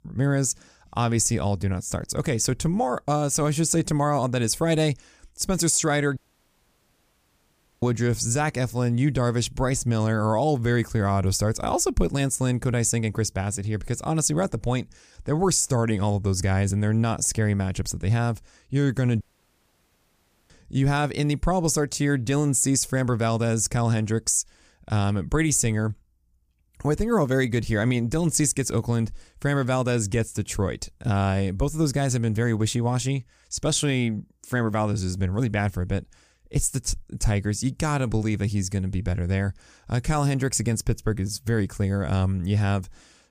Obviously, all Do Not Starts. Okay, so tomorrow, uh, so I should say tomorrow, all that is Friday, Spencer Strider, Woodruff, Zach Eflin, Yu Darvish, Bryce Miller are all very clear auto starts. I also put Lance Lynn, Kodai Singh, and Chris Bassett here because honestly, we're at the point that we're starting all of those guys and they're not scary matchups that they have. You're going to You have in the probable start tier Dylan Cease, Framber Valdez, Kyle Hendricks, um, Brady Singer, who well, I think are all very good here. I mean, Dylan Cease gets Oakland, Framber Valdez gets Detroit. Uh, both of those guys have been very wishy washy, especially Framber Valdez has been really bad for a bit. It's the, t- the Tigers. You gotta believe that he's gonna be better there. Uh, Kyle Hendricks against Pittsburgh is very clear. Um, you have